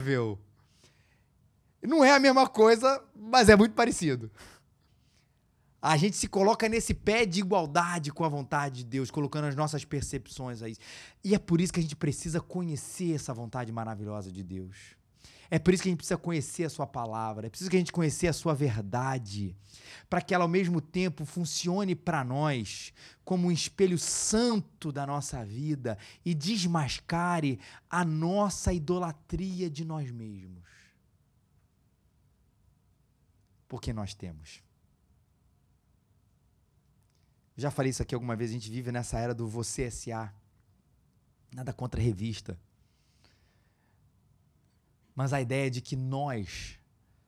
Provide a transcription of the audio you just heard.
não é a mesma coisa, mas é muito parecido. A gente se coloca nesse pé de igualdade com a vontade de Deus, colocando as nossas percepções aí. E é por isso que a gente precisa conhecer essa vontade maravilhosa de Deus. É por isso que a gente precisa conhecer a sua palavra. É preciso que a gente conheça a sua verdade, para que ela ao mesmo tempo funcione para nós como um espelho santo da nossa vida e desmascare a nossa idolatria de nós mesmos. Porque nós temos. Já falei isso aqui alguma vez, a gente vive nessa era do você SA. Nada contra a revista. Mas a ideia de que nós